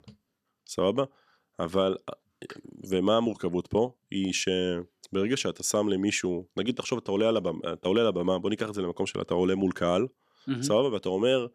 סבבה? אבל, ומה המורכבות פה? היא ש... ברגע שאתה שם למישהו, נגיד תחשוב אתה עולה על הבמה, אתה עולה על הבמה, בוא ניקח את זה למקום שלה, אתה עולה מול קהל, סבבה, yes, ואתה אומר,